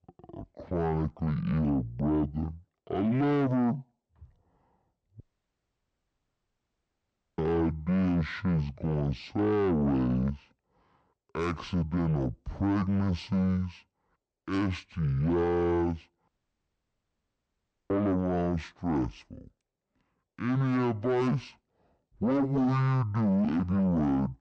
a chronically ill brother i love behind the idea she's going sideways accidental pregnancies stis all around stressful any advice what would you do if you were a